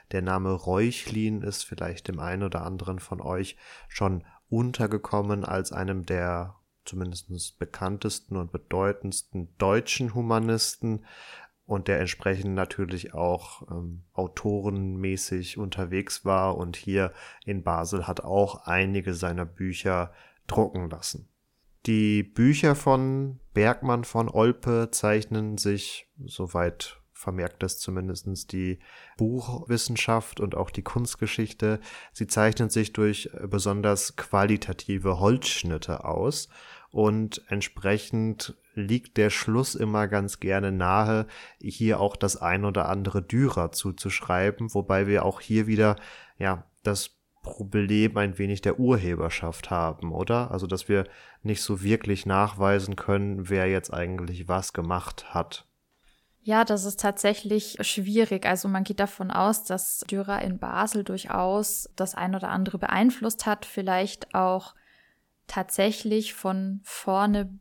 der Name Reuchlin ist vielleicht dem einen oder anderen von euch schon untergekommen als einem der zumindest bekanntesten und bedeutendsten deutschen Humanisten, und der entsprechend natürlich auch ähm, autorenmäßig unterwegs war und hier in Basel hat auch einige seiner Bücher drucken lassen. Die Bücher von Bergmann von Olpe zeichnen sich soweit. Vermerkt das zumindest die Buchwissenschaft und auch die Kunstgeschichte. Sie zeichnet sich durch besonders qualitative Holzschnitte aus und entsprechend liegt der Schluss immer ganz gerne nahe, hier auch das ein oder andere Dürer zuzuschreiben, wobei wir auch hier wieder ja das Problem ein wenig der Urheberschaft haben, oder? Also, dass wir nicht so wirklich nachweisen können, wer jetzt eigentlich was gemacht hat. Ja, das ist tatsächlich schwierig. Also man geht davon aus, dass Dürer in Basel durchaus das ein oder andere beeinflusst hat, vielleicht auch tatsächlich von vorne